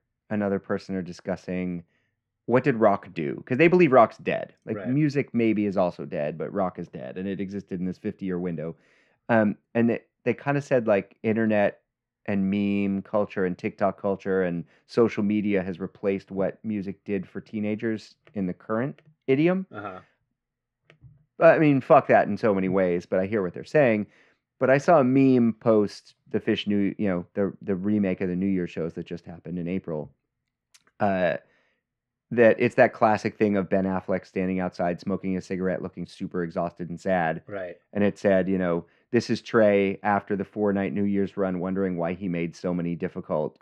another person are discussing what did rock do? Because they believe rock's dead. Like right. music maybe is also dead, but rock is dead. And it existed in this 50 year window. Um, and they they kind of said like internet and meme culture and TikTok culture and social media has replaced what music did for teenagers in the current idiom. But uh-huh. I mean, fuck that in so many ways. But I hear what they're saying. But I saw a meme post the fish new you know the the remake of the New Year shows that just happened in April. Uh that it's that classic thing of Ben Affleck standing outside smoking a cigarette looking super exhausted and sad. Right. And it said, you know, this is Trey after the Four Night New Year's run, wondering why he made so many difficult